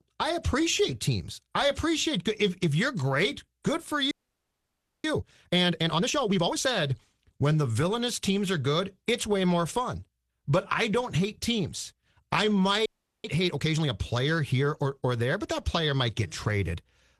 I appreciate teams. I appreciate if if you're great, good for you. And and on the show, we've always said when the villainous teams are good, it's way more fun. But I don't hate teams. I might hate occasionally a player here or, or there, but that player might get traded.